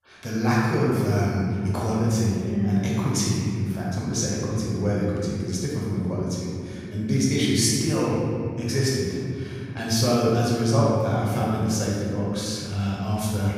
the lack of um, equality mm. and equity, in fact, I'm gonna say equity, the word equity, because it's different from equality. And these issues still existed. And so as a result of that, I founded the safety box uh, after